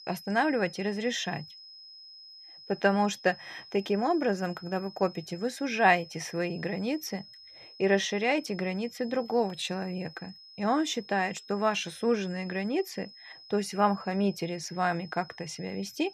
останавливать и разрешать. Потому что таким образом, когда вы копите, вы сужаете свои границы и расширяете границы другого человека. И он считает, что ваши суженные границы, то есть вам хамить или с вами как-то себя вести,